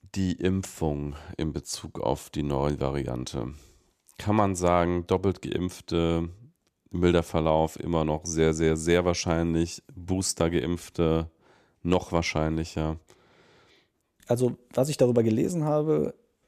die Impfung in Bezug auf die neue Variante? Kann man sagen, doppelt geimpfte, milder Verlauf immer noch sehr, sehr, sehr wahrscheinlich, Booster geimpfte noch wahrscheinlicher? Also was ich darüber gelesen habe.